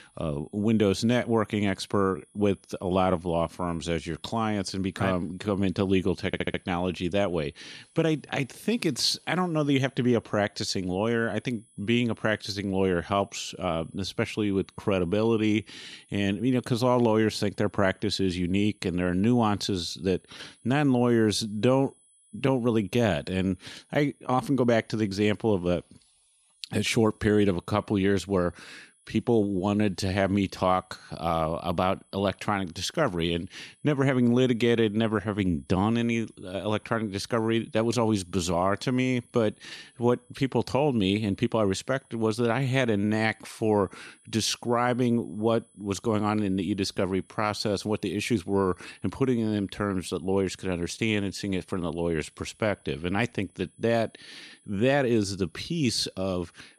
a windows networking expert with a lot of law firms as your clients and become I'm, come into legal technology that way but i I think it's i don 't know that you have to be a practicing lawyer. I think being a practicing lawyer helps uh, especially with credibility and you know because all lawyers think their practice is unique, and there are nuances that non-lawyers don't don't really get and i often go back to the example of a, a short period of a couple years where people wanted to have me talk uh, about electronic discovery. And never having litigated, never having done any uh, electronic discovery, that was always bizarre to me. But what people told me and people I respected was that I had a knack for describing what was going on in the e-discovery process, and what the issues were, and putting it in terms that lawyers could understand and seeing it from the lawyer's perspective. And I think that that, that is the piece of...